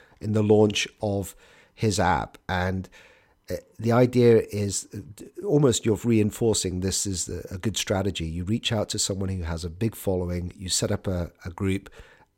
in the launch of. His app. And the idea is almost you're reinforcing this is a good strategy. You reach out to someone who has a big following, you set up a, a group